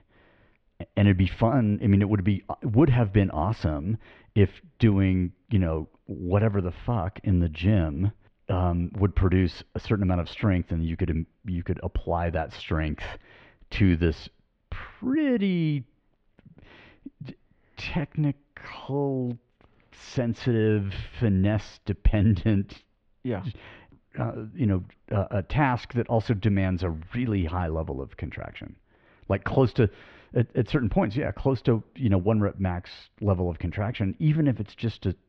and it'd be fun. I mean, it would be it would have been awesome if doing you know whatever the fuck in the gym um, would produce a certain amount of strength, and you could you could apply that strength to this pretty technical, sensitive, finesse dependent. Yeah. Uh, you know, uh, a task that also demands a really high level of contraction, like close to at, at certain points, yeah, close to, you know, one rep max level of contraction, even if it's just to